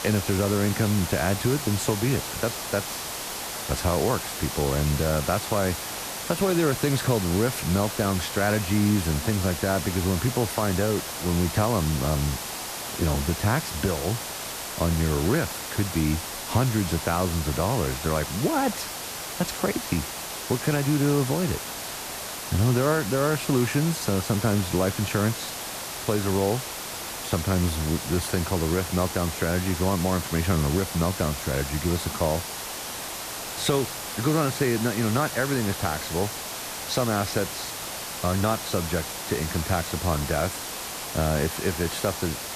And if there's other income to add to it, then so be it. But that's that's that's how it works, people, and uh, that's why that's why there are things called riff meltdown strategies and things like that. Because when people find out when we tell them, um, you know, the tax bill on your riff could be hundreds of thousands of dollars, they're like, "What? That's crazy! What can I do to avoid it?" You know, there are there are solutions. Uh, sometimes life insurance plays a role. Sometimes this thing called the RIF meltdown strategy. If you want more information on the RIF meltdown strategy, give us a call. So it goes on to say, you know, not everything is taxable. Some assets are not subject to income tax upon death. Uh, if if it's stuff that